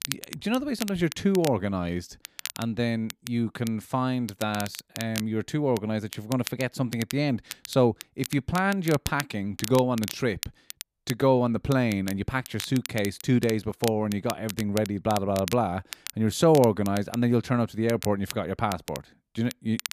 you know the way? Sometimes you're too organized, and then you can find that um, you're too organized that you're going to forget something at the end. So if you planned your packing to go on a trip. To go on the plane, and you packed your suitcase two days before, and you got everything ready, blah blah blah blah, and you're so organized, and then you'll turn up to the airport and you forgot your passport. Do you know you,